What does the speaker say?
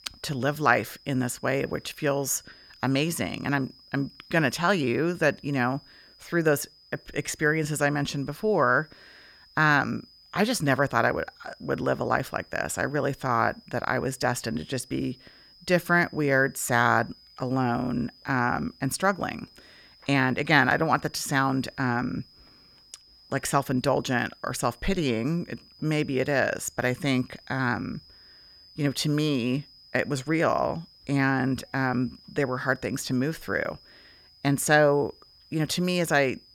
to live life in this way which feels amazing and I'm I'm going to tell you that you know through those experiences I mentioned before um I just never thought I would would live a life like this. I really thought that I was destined to just be different, weird, sad, alone, um, and struggling. And again, I don't want that to sound um, like self indulgent or self pitying. Maybe it is, but I think, um, you know, to me, it was real, and um, there were hard things to move through. And so, you know, to me, as I